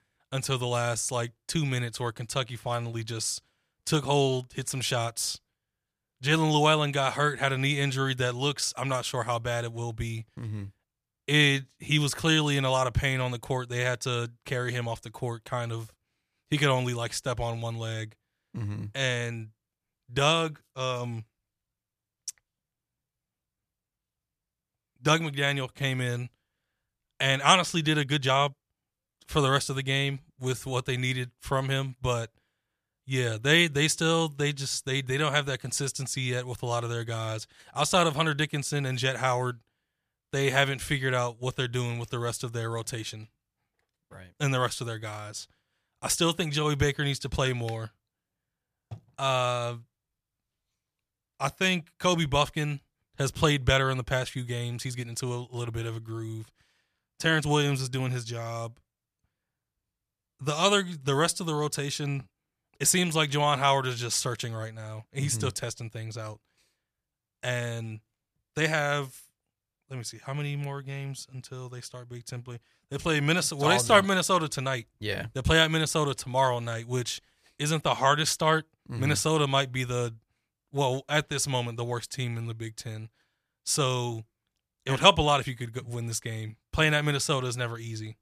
until the last like 2 minutes where Kentucky finally just took hold hit some shots Jalen Llewellyn got hurt, had a knee injury that looks—I'm not sure how bad it will be. Mm-hmm. It—he was clearly in a lot of pain on the court. They had to carry him off the court, kind of. He could only like step on one leg. Mm-hmm. And Doug, um, Doug McDaniel came in, and honestly did a good job for the rest of the game with what they needed from him, but. Yeah, they, they still they just they, they don't have that consistency yet with a lot of their guys. Outside of Hunter Dickinson and Jet Howard, they haven't figured out what they're doing with the rest of their rotation. Right. And the rest of their guys. I still think Joey Baker needs to play more. Uh I think Kobe Buffkin has played better in the past few games. He's getting into a little bit of a groove. Terrence Williams is doing his job. The other the rest of the rotation it seems like Jawan Howard is just searching right now. He's still mm-hmm. testing things out. And they have let me see how many more games until they start Big 10. play? They play Minnesota. It's well, they them. start Minnesota tonight. Yeah. They play at Minnesota tomorrow night, which isn't the hardest start. Mm-hmm. Minnesota might be the well, at this moment the worst team in the Big 10. So yeah. it would help a lot if you could win this game. Playing at Minnesota is never easy.